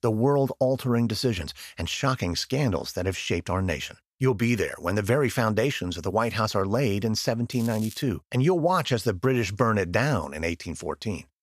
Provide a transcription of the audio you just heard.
the world altering decisions, and shocking scandals that have shaped our nation. You'll be there when the very foundations of the White House are laid in 1792, and you'll watch as the British burn it down in 1814.